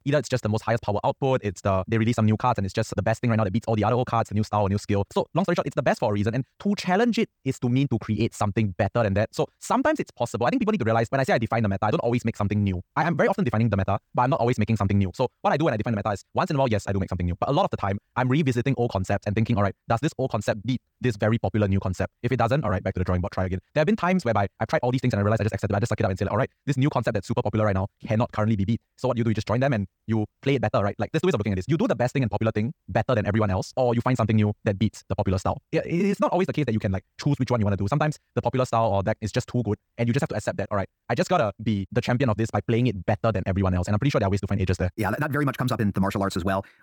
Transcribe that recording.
either it's just the most highest power output it's the they release some new cards and it's just the best thing right now that beats all the other old cards the new style or new skill so long story short it's the best for a reason and to challenge it is to mean to create something better than that. So sometimes it's possible. I think people need to realize when I say I define the meta, I don't always make something new. I, I'm very often defining the meta, but I'm not always making something new. So what I do when I define the meta is once in a while, yes, I do make something new. But a lot of the time, I'm revisiting old concepts and thinking, all right, does this old concept beat this very popular new concept? If it doesn't, all right, back to the drawing board, try again. There have been times whereby I've tried all these things and I realized I just accepted it. But I just suck it up and say like, all right, this new concept that's super popular right now cannot currently be beat. So what do you do? You just join them and you play it better, right? Like there's two ways of looking at this. You do the best thing and popular thing better than everyone else, or you find something new that beats the popular style. It's not always the case that you can like choose which one you want to do. Sometimes the popular style or that is just too good, and you just have to accept that, all right. I just gotta be the champion of this by playing it better than everyone else. And I'm pretty sure there are ways to find ages there. Yeah, that, that very much comes up in the martial arts as well.